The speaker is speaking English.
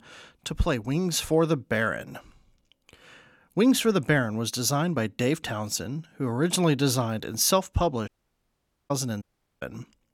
to play wings for the baron wings for the baron was designed by dave townsend who originally designed and self-published 2007